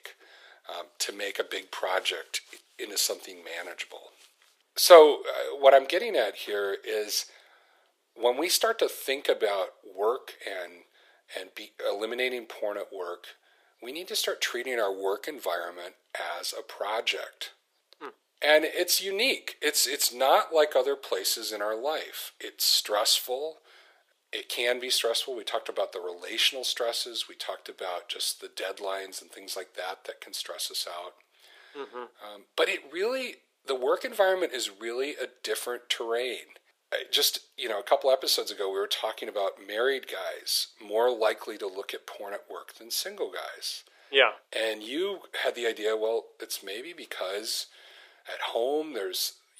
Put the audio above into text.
um, to make a big project into something manageable so uh, what i'm getting at here is when we start to think about work and and be eliminating porn at work we need to start treating our work environment as a project and it's unique it's it's not like other places in our life it's stressful it can be stressful we talked about the relational stresses we talked about just the deadlines and things like that that can stress us out mm-hmm. um, but it really the work environment is really a different terrain just you know a couple episodes ago we were talking about married guys more likely to look at porn at work than single guys yeah and you had the idea well it's maybe because at home there's